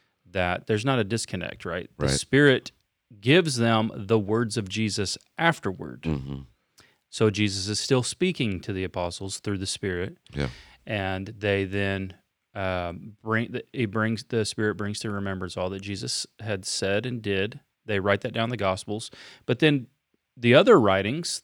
That there's not a disconnect, right? right. The Spirit gives them the words of jesus afterward mm-hmm. so jesus is still speaking to the apostles through the spirit yeah. and they then um, bring the, he brings, the spirit brings to remembrance all that jesus had said and did they write that down in the gospels but then the other writings